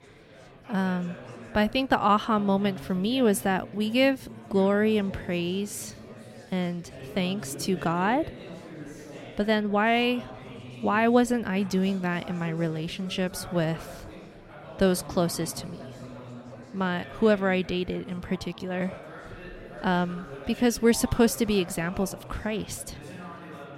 um but I think the aha moment for me was that we give glory and praise, and thanks to God. But then why, why wasn't I doing that in my relationships with those closest to me, my whoever I dated in particular? Um, because we're supposed to be examples of Christ,